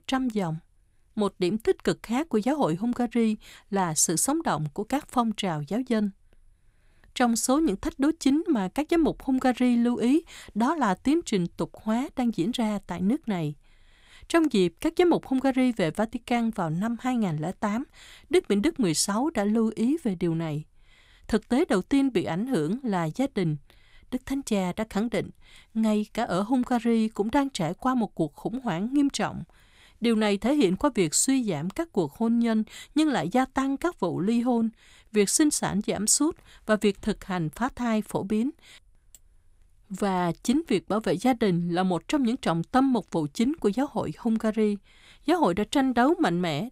dòng một điểm tích cực khác của giáo hội Hungary là sự sống động của các phong trào giáo dân. Trong số những thách đối chính mà các giám mục Hungary lưu ý, đó là tiến trình tục hóa đang diễn ra tại nước này. Trong dịp các giám mục Hungary về Vatican vào năm 2008, Đức Bình Đức 16 đã lưu ý về điều này. Thực tế đầu tiên bị ảnh hưởng là gia đình. Đức Thánh Cha đã khẳng định, ngay cả ở Hungary cũng đang trải qua một cuộc khủng hoảng nghiêm trọng, Điều này thể hiện qua việc suy giảm các cuộc hôn nhân nhưng lại gia tăng các vụ ly hôn, việc sinh sản giảm sút và việc thực hành phá thai phổ biến. Và chính việc bảo vệ gia đình là một trong những trọng tâm mục vụ chính của giáo hội Hungary. Giáo hội đã tranh đấu mạnh mẽ